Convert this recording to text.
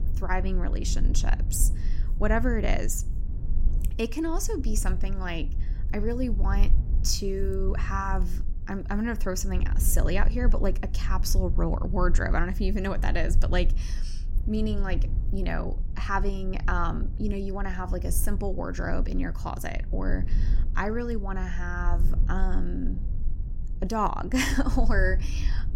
thriving relationships, whatever it is. It can also be something like I really want to have I'm, I'm going to throw something silly out here but like a capsule ro- wardrobe. I don't know if you even know what that is, but like meaning like, you know, having um you know, you want to have like a simple wardrobe in your closet or I really want to have um a dog or